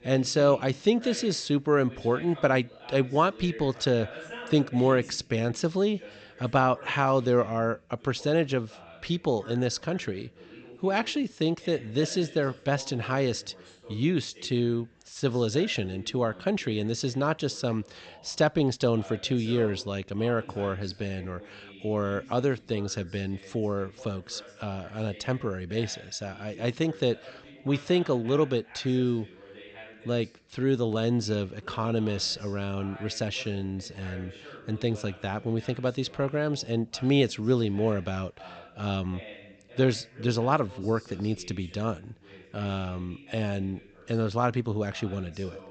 And so I think this is super important, but I, I want people to think more expansively about how there are a percentage of people in this country who actually think that this is their best and highest. Used to civilization and to our country, and this is not just some stepping stone for two years like AmeriCorps has been, or or other things have been for folks uh, on a temporary basis. I, I think that we think a little bit too, like through the lens of economists around recessions and and things like that when we think about these programs. And to me, it's really more about um, there's there's a lot of work that needs to be done um and and there's a lot of people who actually want to do it.